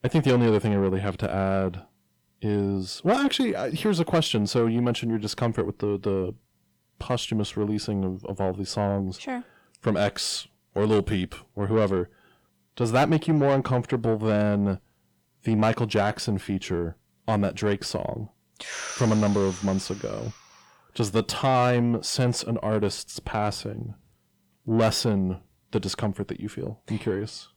I think the only other thing I really have to add is well, actually, here's a question. So you mentioned your discomfort with the, the posthumous releasing of, of all these songs sure. from X or Lil Peep or whoever. Does that make you more uncomfortable than the Michael Jackson feature on that Drake song from a number of months ago? Does the time since an artist's passing lessen the discomfort that you feel? I'm curious.